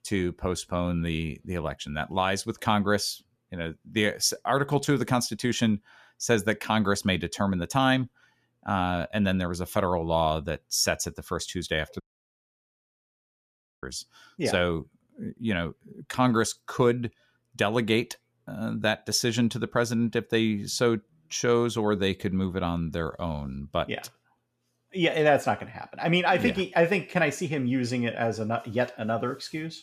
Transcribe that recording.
to postpone the the election. That lies with Congress. you know the article two of the Constitution says that Congress may determine the time. Uh, and then there was a federal law that sets it the first Tuesday after years. Yeah. So, you know, Congress could delegate uh, that decision to the president if they so chose, or they could move it on their own. But yeah, yeah, and that's not going to happen. I mean, I think yeah. he, I think can I see him using it as an, yet another excuse?